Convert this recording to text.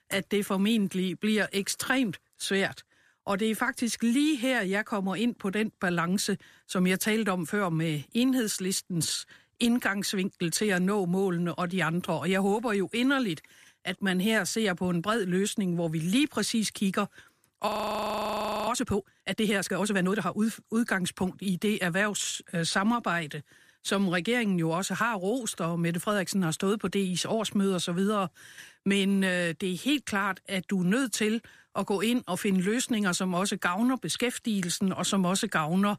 at det formentlig bliver ekstremt svært. Og det er faktisk lige her, jeg kommer ind på den balance, som jeg talte om før med enhedslistens indgangsvinkel til at nå målene og de andre. Og jeg håber jo inderligt, at man her ser på en bred løsning, hvor vi lige præcis kigger også på, at det her skal også være noget, der har udgangspunkt i det erhvervssamarbejde, som regeringen jo også har rost, og Mette Frederiksen har stået på det i årsmødet videre. Men øh, det er helt klart, at du er nødt til at gå ind og finde løsninger, som også gavner beskæftigelsen, og som også gavner